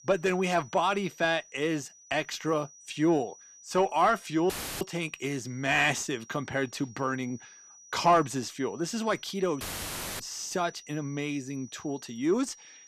but then we have body fat as extra fuel. So our fuel tank is massive compared to burning carbs as fuel. This is why keto is such an amazing tool to use